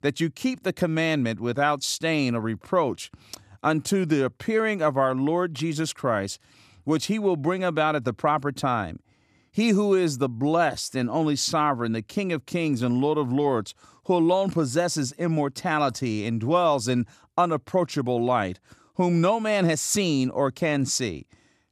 that you keep the commandment without stain or reproach unto the appearing of our Lord Jesus Christ, which he will bring about at the proper time. He who is the blessed and only sovereign, the King of kings and Lord of lords, who alone possesses immortality and dwells in unapproachable light, whom no man has seen or can see.